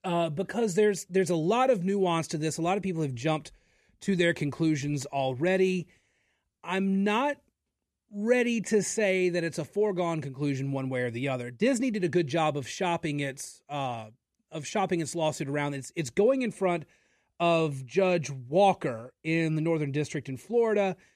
because there's there's a lot of nuance to this. A lot of people have jumped. To their conclusions already, I'm not ready to say that it's a foregone conclusion one way or the other. Disney did a good job of shopping its uh, of shopping its lawsuit around. It's it's going in front of Judge Walker in the Northern District in Florida.